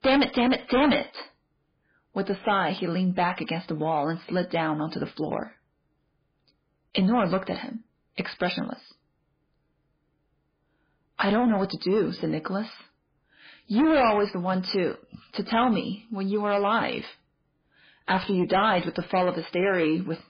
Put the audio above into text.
Damn it, damn it, damn it! With a sigh, he leaned back against the wall and slid down onto the floor. Enor looked at him, expressionless. I don't know what to do, said Nicholas. You were always the one too, to tell me when you were alive. After you died with the fall of Asteri, with